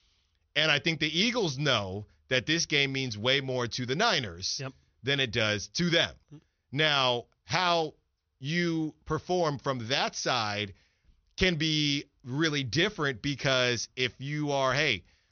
And I think the Eagles know that this game means way more to the Niners yep. than it does to them. Mm-hmm. Now, how you perform from that side can be really different because if you are, hey,